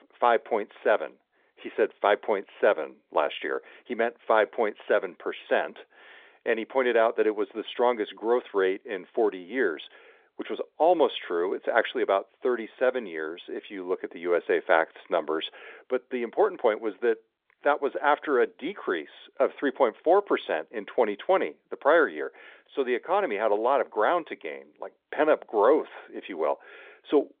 5.7 he said 5.7 last year he meant 5.7% and he pointed out that it was the strongest growth rate in 40 years which was almost true it's actually about 37 years if you look at the USA facts numbers but the important point was that that was after a decrease of 3.4% in 2020 the prior year so the economy had a lot of ground to gain like pent-up growth if you will so